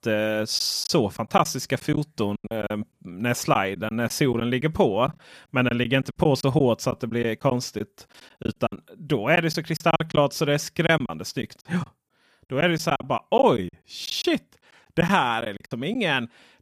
uh, så fantastiska foton. Uh, när sliden, när solen ligger på. Men den ligger inte på så hårt så att det blir konstigt. Utan då är det så kristallklart så det är skrämmande snyggt. Ja. Då är det så här. Bara, Oj shit! Det här är liksom ingen,